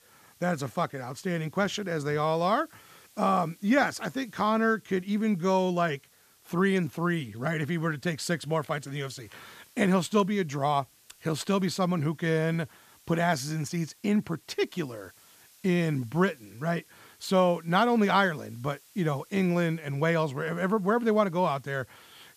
That's a fucking outstanding question as they all are. Um, yes, I think Connor could even go like. 3 and 3 right if he were to take six more fights in the UFC and he'll still be a draw he'll still be someone who can put asses in seats in particular in Britain right so not only Ireland but you know England and Wales wherever wherever they want to go out there